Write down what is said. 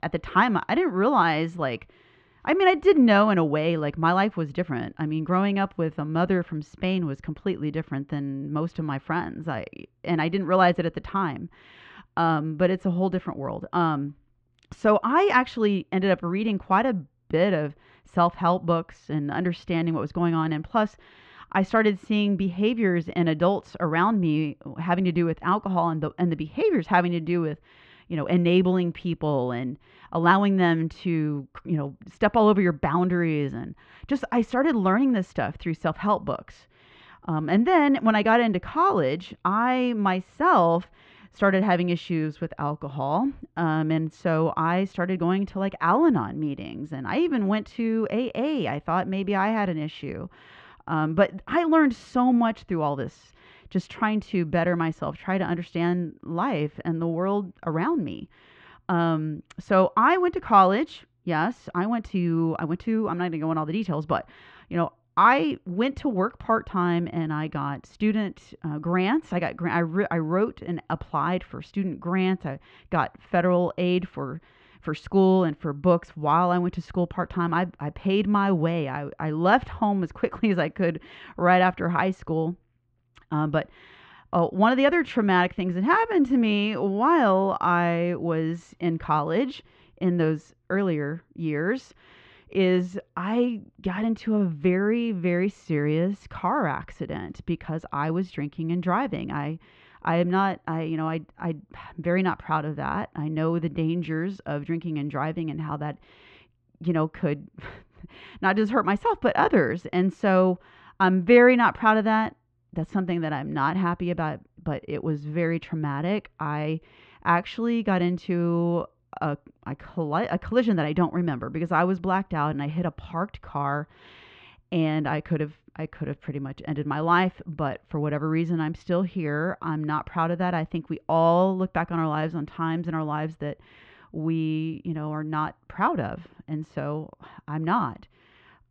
at the time i didn't realize like i mean i didn't know in a way like my life was different i mean growing up with a mother from spain was completely different than most of my friends i and i didn't realize it at the time um, but it's a whole different world um, so i actually ended up reading quite a bit of self-help books and understanding what was going on and plus i started seeing behaviors in adults around me having to do with alcohol and the, and the behaviors having to do with you know enabling people and allowing them to you know step all over your boundaries and just i started learning this stuff through self-help books um, and then when i got into college i myself Started having issues with alcohol, um, and so I started going to like Al-Anon meetings, and I even went to AA. I thought maybe I had an issue, um, but I learned so much through all this, just trying to better myself, try to understand life and the world around me. Um, so I went to college. Yes, I went to. I went to. I'm not going to go into all the details, but you know. I went to work part time and I got student uh, grants. I got I wrote and applied for student grants. I got federal aid for, for school and for books while I went to school part time. I, I paid my way. I, I left home as quickly as I could right after high school. Uh, but uh, one of the other traumatic things that happened to me while I was in college in those earlier years. Is I got into a very very serious car accident because I was drinking and driving. I I am not I you know I I very not proud of that. I know the dangers of drinking and driving and how that you know could not just hurt myself but others. And so I'm very not proud of that. That's something that I'm not happy about. But it was very traumatic. I actually got into. A, a, colli- a collision that i don't remember because i was blacked out and i hit a parked car and i could have i could have pretty much ended my life but for whatever reason i'm still here i'm not proud of that i think we all look back on our lives on times in our lives that we you know are not proud of and so i'm not